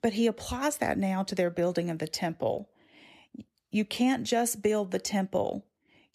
But he applies that now to their building of the temple. You can't just build the temple,